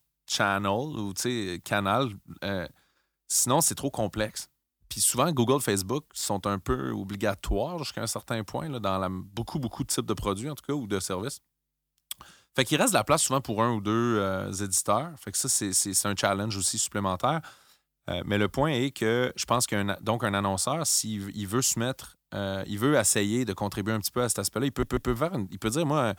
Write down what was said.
channels ou tu sais, canals. Euh, sinon, c'est trop complexe. Puis souvent, Google, Facebook sont un peu obligatoires jusqu'à un certain point là, dans la, beaucoup, beaucoup de types de produits, en tout cas, ou de services. Fait qu'il reste de la place souvent pour un ou deux euh, éditeurs. Fait que ça, c'est, c'est, c'est un challenge aussi supplémentaire. Euh, mais le point est que je pense qu'un donc un annonceur, s'il il veut se mettre, euh, il veut essayer de contribuer un petit peu à cet aspect-là, il peut il peut dire Moi,